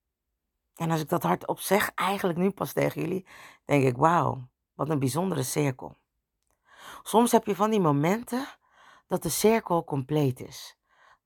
En als ik dat hardop zeg, eigenlijk nu pas tegen jullie, denk ik: wauw, wat een bijzondere cirkel. Soms heb je van die momenten dat de cirkel compleet is,